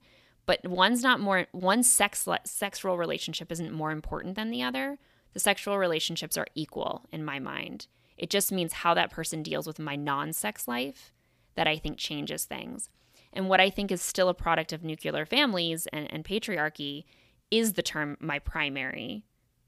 but one's not more, one sex, sexual relationship isn't more important than the other. The sexual relationships are equal in my mind. It just means how that person deals with my non sex life that I think changes things. And what I think is still a product of nuclear families and, and patriarchy is the term my primary,